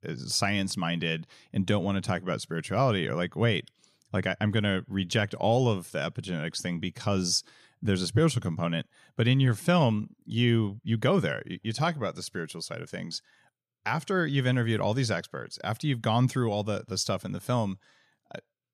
science-minded and don't want to talk about spirituality are like wait like I, i'm going to reject all of the epigenetics thing because there's a spiritual component but in your film you you go there you talk about the spiritual side of things after you've interviewed all these experts after you've gone through all the the stuff in the film